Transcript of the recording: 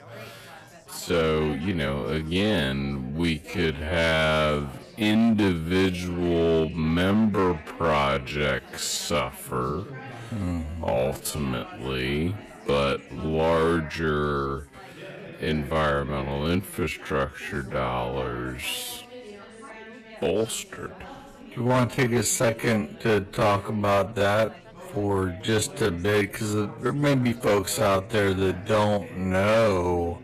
So, you know, again, we could have individual member projects suffer mm-hmm. ultimately, but larger environmental infrastructure dollars bolstered. Do you want to take a second to talk about that for just a bit cuz there may be folks out there that don't know